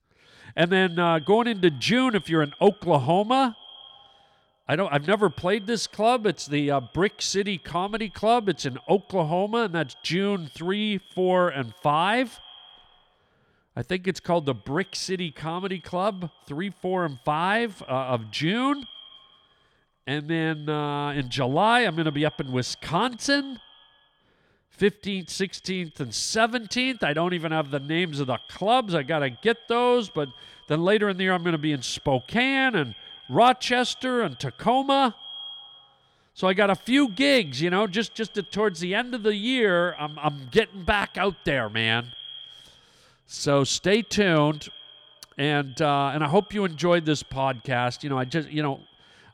And then uh, going into June, if you're in Oklahoma, I don't, i've never played this club it's the uh, brick city comedy club it's in oklahoma and that's june 3 4 and 5 i think it's called the brick city comedy club 3 4 and 5 uh, of june and then uh, in july i'm going to be up in wisconsin 15th 16th and 17th i don't even have the names of the clubs i got to get those but then later in the year i'm going to be in spokane and rochester and tacoma so i got a few gigs you know just just to, towards the end of the year I'm, I'm getting back out there man so stay tuned and uh, and i hope you enjoyed this podcast you know i just you know